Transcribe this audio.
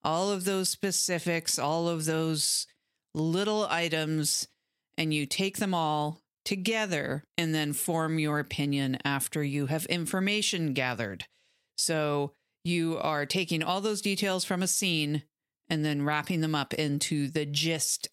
all of those specifics, all of those little items, and you take them all together and then form your opinion after you have information gathered. So you are taking all those details from a scene and then wrapping them up into the gist